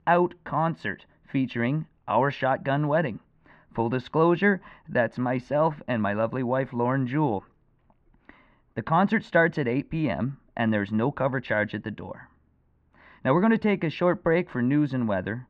out concert featuring our shotgun wedding full disclosure that's myself and my lovely wife lauren jewel the concert starts at 8pm and there's no cover charge at the door now we're going to take a short break for news and weather